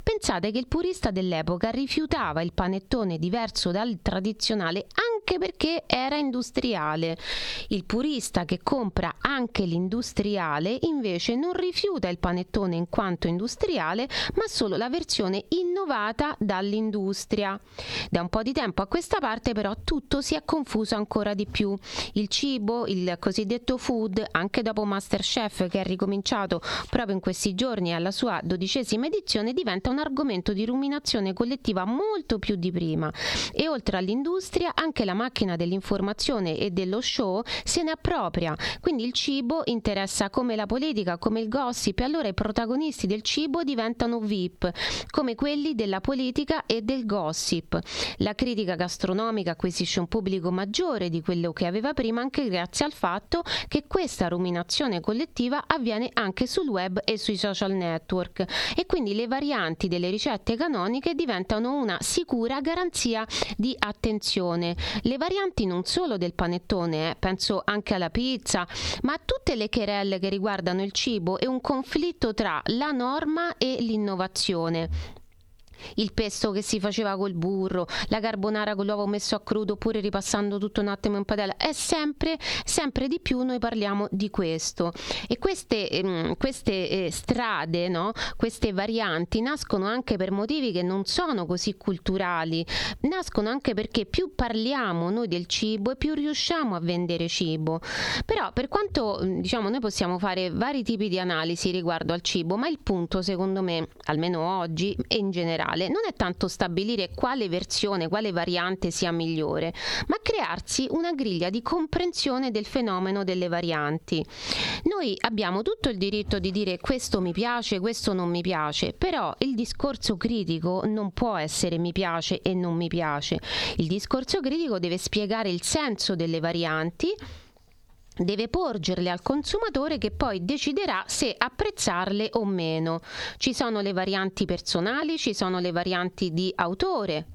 Pensate che il purista dell'epoca rifiutava il panettone diverso dal tradizionale anche perché era industriale. Il purista che compra anche l'industriale invece non rifiuta il panettone in quanto industriale ma solo la versione innovata dall'industria. Da un po' di tempo a questa parte però tutto si è confuso ancora di più. Il cibo, il cosiddetto food, anche dopo Masterchef che ha ricominciato proprio in questi giorni alla sua dodicesima edizione, diventa un argomento di ruminazione collettiva molto più di prima. E oltre all'industria anche la macchina dell'informazione e dello show se ne appropria. Quindi il cibo interessa come la politica, come il gossip e allora i protagonisti del cibo diventano VIP, come quelli della politica e del gossip. La critica gastronomica acquisisce un pubblico maggiore di quello che aveva prima anche grazie al fatto che questa ruminazione collettiva avviene anche sul web e sui social network e quindi le varianti delle ricette canoniche diventano una sicura garanzia di attenzione. Le varianti non solo del panettone, eh, penso anche alla pizza, ma a tutte le querelle che riguardano il cibo è un conflitto tra la norma e l'innovazione. Il pesto che si faceva col burro, la carbonara con l'uovo messo a crudo pure ripassando tutto un attimo in padella, è sempre, sempre di più noi parliamo di questo. E queste, queste strade, no? queste varianti, nascono anche per motivi che non sono così culturali. Nascono anche perché più parliamo noi del cibo e più riusciamo a vendere cibo. Però, per quanto diciamo, noi possiamo fare vari tipi di analisi riguardo al cibo, ma il punto, secondo me. Almeno oggi e in generale, non è tanto stabilire quale versione, quale variante sia migliore, ma crearsi una griglia di comprensione del fenomeno delle varianti. Noi abbiamo tutto il diritto di dire questo mi piace, questo non mi piace, però il discorso critico non può essere mi piace e non mi piace. Il discorso critico deve spiegare il senso delle varianti deve porgerle al consumatore che poi deciderà se apprezzarle o meno ci sono le varianti personali, ci sono le varianti di autore,